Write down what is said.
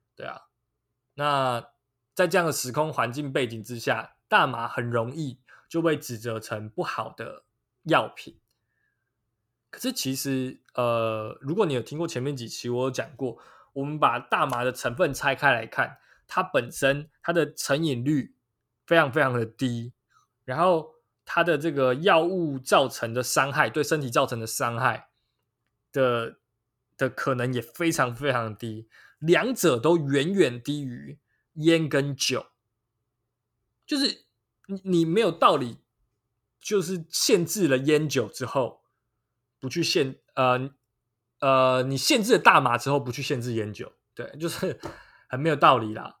对啊，那。在这样的时空环境背景之下，大麻很容易就被指责成不好的药品。可是，其实呃，如果你有听过前面几期，我有讲过，我们把大麻的成分拆开来看，它本身它的成瘾率非常非常的低，然后它的这个药物造成的伤害，对身体造成的伤害的的可能也非常非常低，两者都远远低于。烟跟酒，就是你你没有道理，就是限制了烟酒之后，不去限呃呃，你限制了大麻之后，不去限制烟酒，对，就是很没有道理啦